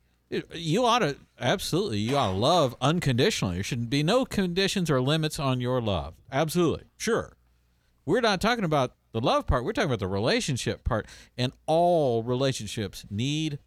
it, you ought to absolutely. You ought to love unconditionally. There shouldn't be no conditions or limits on your love. Absolutely sure. We're not talking about the love part. We're talking about the relationship part. And all relationships need